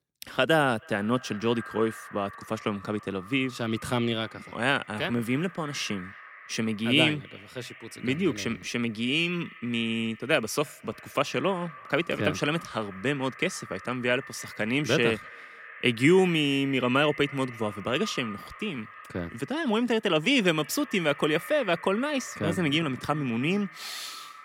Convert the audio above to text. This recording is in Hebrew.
אחת הטענות של ג'ורדי קרויף בתקופה שלו עם מכבי תל אביב שהמתחם נראה ככה הוא היה, okay. אנחנו okay. מביאים לפה אנשים שמגיעים עדיין, אגב, אחרי שיפוץ, בדיוק, ש, אני... שמגיעים מטה יודע בסוף בתקופה שלו מכבי תל אביב okay. הייתה משלמת הרבה מאוד כסף הייתה מביאה לפה שחקנים. בטח. ש... הגיעו מ, מרמה אירופאית מאוד גבוהה וברגע שהם נוחתים כן. ואתה רואים את תל אביב והם מבסוטים והכל יפה והכל ניס כן. ואז הם כן. מגיעים למתחם ממונים.